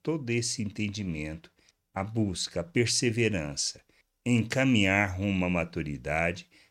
todo esse entendimento, a busca, a perseverança, encaminhar rumo à maturidade,